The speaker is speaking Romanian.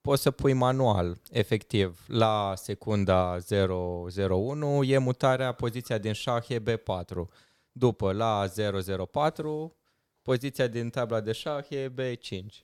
poți să pui manual, efectiv. La secunda 001 e mutarea, poziția din șah e B4. După, la 004. Poziția din tabla de șah e B5.